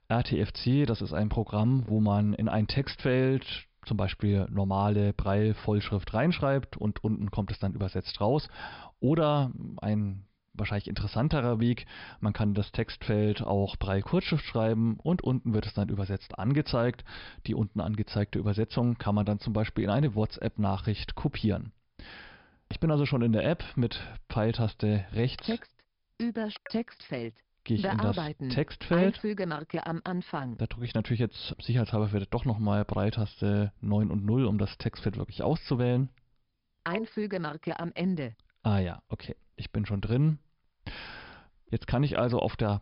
RTFC, das ist ein Programm, wo man in ein Textfeld zum Beispiel normale Braille-Vollschrift reinschreibt und unten kommt es dann übersetzt raus. Oder ein wahrscheinlich interessanterer Weg: Man kann das Textfeld auch Braille-Kurzschrift schreiben und unten wird es dann übersetzt angezeigt. Die unten angezeigte Übersetzung kann man dann zum Beispiel in eine WhatsApp-Nachricht kopieren. Ich bin also schon in der App mit Pfeiltaste rechts. Text Gehe ich aus. Bearbeiten. In das Textfeld. Einfügemarke am Anfang. Da drücke ich natürlich jetzt sicherheitshalber doch doch nochmal Breitaste 9 und 0, um das Textfeld wirklich auszuwählen. Einfügemarke am Ende. Ah ja, okay. Ich bin schon drin. Jetzt kann ich also auf der